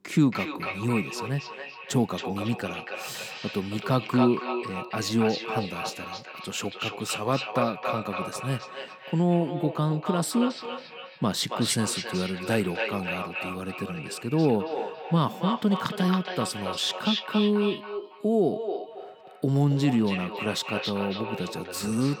嗅覚匂いですよね聴覚耳からあと味覚味を判断したりあと触覚触った感覚ですねこの五感プラスまあ、シックセンスってわれる第六感があるって言われてるんですけどまあ本当に偏ったその視覚を重んじるような暮らし方を僕たちはずっ